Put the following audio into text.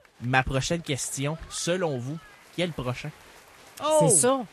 ma prochaine question, selon vous, qui est le prochain? C'est oh!